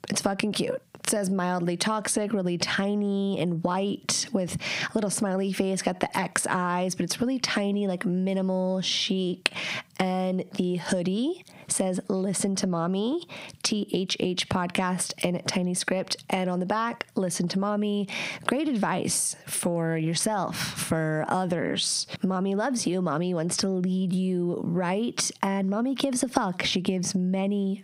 It's fucking cute. It says mildly toxic, really tiny and white with a little smiley face, got the X eyes, but it's really tiny, like minimal, chic. And the hoodie says, Listen to mommy. THH podcast in a tiny script and on the back listen to mommy great advice for yourself for others mommy loves you mommy wants to lead you right and mommy gives a fuck she gives many